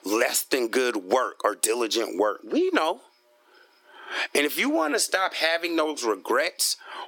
less than good work or diligent work we know and if you want to stop having those regrets